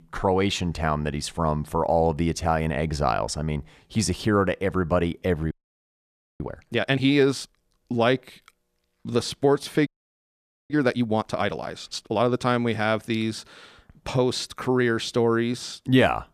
croatian town that he's from for all of the italian exiles i mean he's a hero to everybody everywhere yeah and he is like the sports figure that you want to idolize a lot of the time we have these Post career stories, yeah,